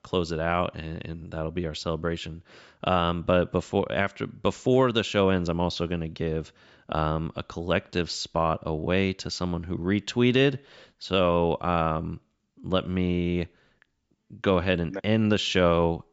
close it out and, and that'll be our celebration um, but before after before the show ends i'm also going to give um, a collective spot away to someone who retweeted so um, let me go ahead and end the show